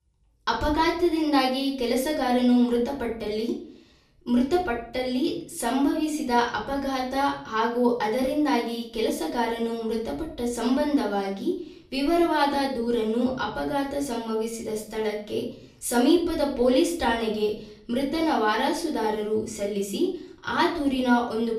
ಅಪಘಾತದಿಂದಾಗಿ ಕೆಲಸಗಾರನು ಮೃತಪಟ್ಟಲ್ಲಿ ಮೃತಪಟ್ಟಲ್ಲಿ ಸಂಭವಿಸಿದ ಅಪಘಾತ ಹಾಗೂ ಅದರಿಂದಾಗಿ ಕೆಲಸಗಾರನು ಮೃತಪಟ್ಟ ಸಂಬಂಧವಾಗಿ ವಿವರವಾದ ದೂರನ್ನು ಅಪಘಾತ ಸಂಭವಿಸಿದ ಸ್ಥಳಕ್ಕೆ ಸಮೀಪದ ಪೊಲೀಸ್ ಠಾಣೆಗೆ ಮೃತನ ವಾರಾಸುದಾರರು ಸಲ್ಲಿಸಿ ಆ ದೂರಿನ ಒಂದು